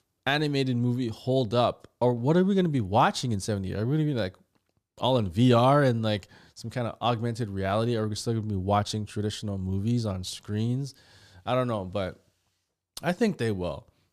Animated movie hold up, or what are we going to be watching in 70? Are we going to be like all in VR and like some kind of augmented reality? Are we still going to be watching traditional movies on screens? I don't know, but I think they will.